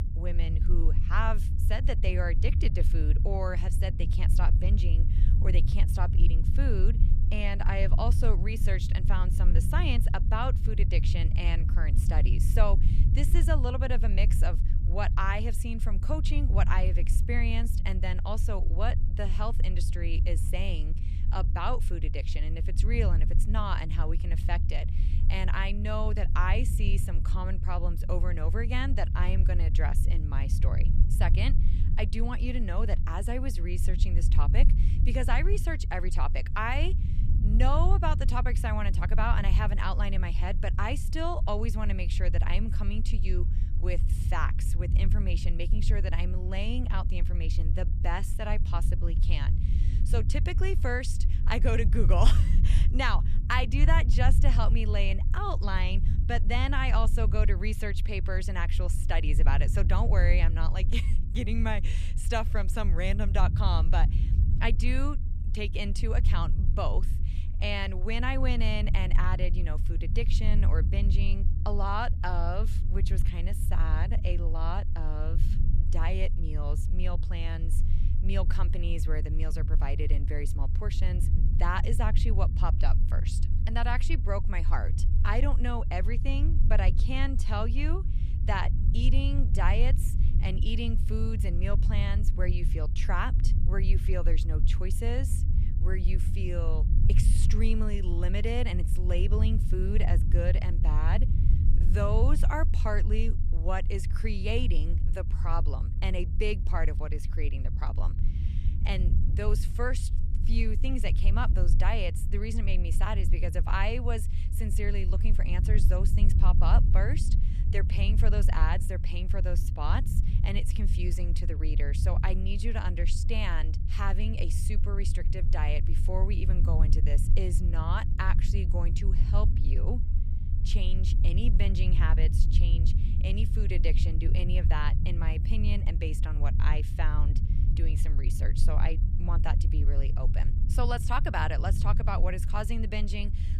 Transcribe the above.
women who have said that they are addicted to food or have said they can't stop binging or they can't stop eating food. And I have also researched and found some of the science about food addiction and current studies. So, this is a little bit of a mix of what I have seen from coaching, what I have experienced, and then also what the health industry is saying about food addiction and if it's real and if it's not and how we can affect it. And I know that I see some common problems over and over again that I am going to address in my story. Second, I do want you to know that as I was researching this topic, because I research every topic, I. Know about the topics I want to talk about, and I have an outline in my head, but I still always want to make sure that I'm coming to you with facts, with information, making sure that I'm laying out the information the best that I possibly can. So, typically, first I go to Google. now, I do that just to help me lay an outline, but then I also go to research papers and actual studies about it. So, don't worry, I'm not like getting my stuff from some random.com, but I do. Take into account both. And when I went in and added, you know, food addiction or binging, a lot of, which was kind of sad, a lot of diet meals, meal plans, meal companies where the meals are provided in very small portions, that is actually what popped up first. And that actually broke my heart. I don't know everything, but I can tell you that eating diets and eating foods and meal plans where you feel trapped, where you feel there's no choices, where you feel extremely limited and it's labeling food as good and bad, those are partly what is creating the problem and a big part of what is creating the problem. And those first Few things that came up, those diets. The reason it made me sad is because if I was sincerely looking for answers, those things pop up first. They're paying for those ads, they're paying for those spots, and it's confusing to the reader. So I need you to understand having a super restrictive diet before we even go into this is not actually going to help you. Change any binging habits, change any food addiction, do any of that, in my opinion, and based on what I found doing some research. So, I want that to be really open. So, let's talk about it. Let's talk about what is causing the binging.